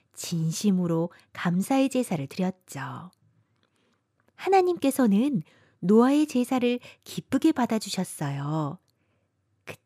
진심으로 감사의 제사를 드렸죠. 하나님께서는 노아의 제사를 기쁘게 받아주셨어요.